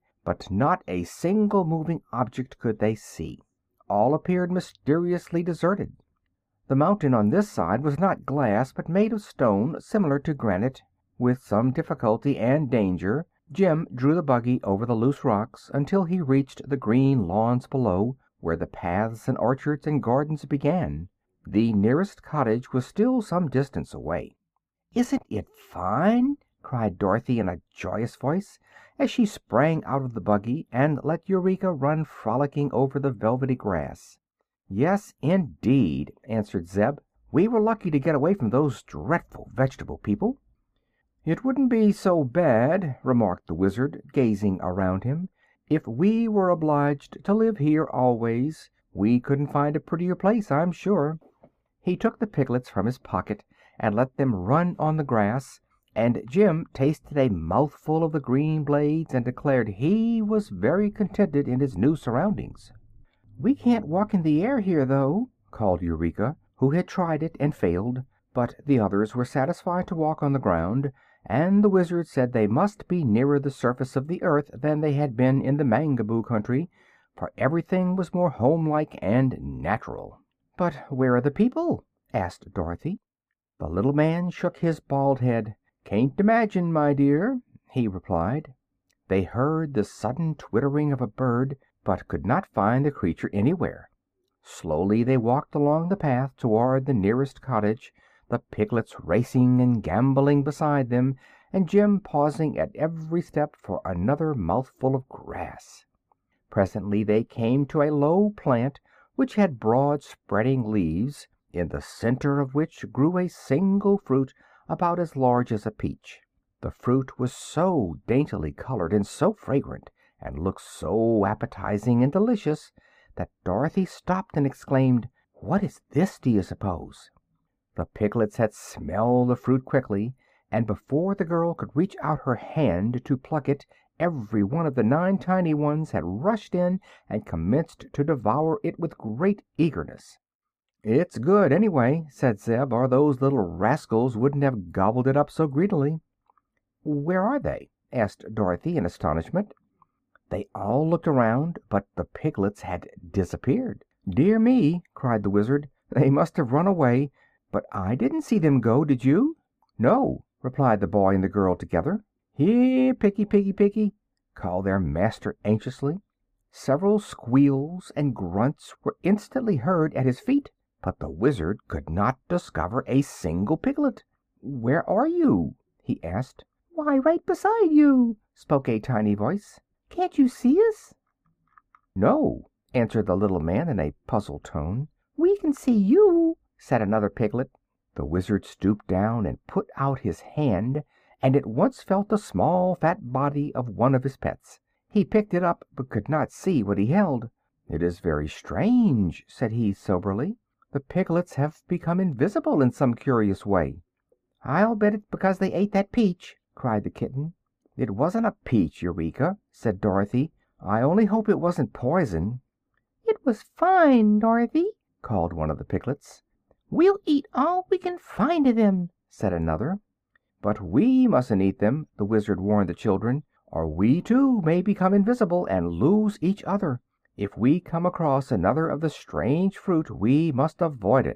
but not a single moving object could they see. All appeared mysteriously deserted. The mountain on this side was not glass, but made of stone similar to granite. With some difficulty and danger, Jim drew the buggy over the loose rocks until he reached the green lawns below, where the paths and orchards and gardens began. The nearest cottage was still some distance away isn't it fine cried dorothy in a joyous voice as she sprang out of the buggy and let eureka run frolicking over the velvety grass yes indeed answered zeb we were lucky to get away from those dreadful vegetable people it wouldn't be so bad remarked the wizard gazing around him if we were obliged to live here always we couldn't find a prettier place i'm sure he took the piglets from his pocket and let them run on the grass, and Jim tasted a mouthful of the green blades and declared he was very contented in his new surroundings. We can't walk in the air here, though, called Eureka, who had tried it and failed, but the others were satisfied to walk on the ground, and the wizard said they must be nearer the surface of the earth than they had been in the Mangaboo country, for everything was more homelike and natural. But where are the people? asked Dorothy. The little man shook his bald head. Can't imagine, my dear, he replied. They heard the sudden twittering of a bird, but could not find the creature anywhere. Slowly they walked along the path toward the nearest cottage, the piglets racing and gambolling beside them, and Jim pausing at every step for another mouthful of grass. Presently they came to a low plant which had broad spreading leaves, in the center of which grew a single fruit about as large as a peach. The fruit was so daintily colored and so fragrant and looked so appetizing and delicious that Dorothy stopped and exclaimed, What is this, do you suppose? The piglets had smelled the fruit quickly. And before the girl could reach out her hand to pluck it, every one of the nine tiny ones had rushed in and commenced to devour it with great eagerness. It's good, anyway, said Zeb, or those little rascals wouldn't have gobbled it up so greedily. Where are they? asked Dorothy in astonishment. They all looked around, but the piglets had disappeared. Dear me, cried the wizard. They must have run away. But I didn't see them go, did you? No replied the boy and the girl together. Here, piggy piggy piggy, called their master anxiously. Several squeals and grunts were instantly heard at his feet, but the wizard could not discover a single piglet. Where are you? he asked. Why, right beside you, spoke a tiny voice. Can't you see us? No, answered the little man in a puzzled tone. We can see you, said another piglet. The wizard stooped down and put out his hand, and at once felt the small fat body of one of his pets. He picked it up but could not see what he held. It is very strange, said he soberly. The piglets have become invisible in some curious way. I'll bet it because they ate that peach, cried the kitten. It wasn't a peach, Eureka, said Dorothy. I only hope it wasn't poison. It was fine, Dorothy, called one of the piglets. We'll eat all we can find of them, said another. But we mustn't eat them, the wizard warned the children, or we too may become invisible and lose each other. If we come across another of the strange fruit, we must avoid